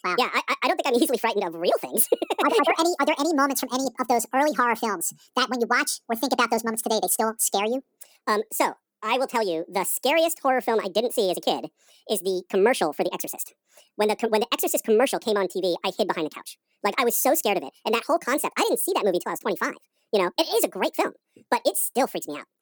wow wow yeah I, I I don't think I'm easily frightened of real things are, are there any are there any moments from any of those early horror films that when you watch or think about those moments today, they still scare you? um so i will tell you the scariest horror film i didn't see as a kid is the commercial for the exorcist when the when the exorcist commercial came on tv i hid behind the couch like i was so scared of it and that whole concept i didn't see that movie until i was 25 you know and it is a great film but it still freaks me out